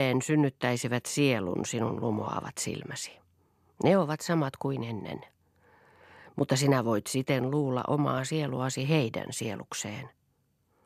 synnyttäisivät sielun sinun lumoavat silmäsi. Ne ovat samat kuin ennen, mutta sinä voit siten luulla omaa sieluasi heidän sielukseen.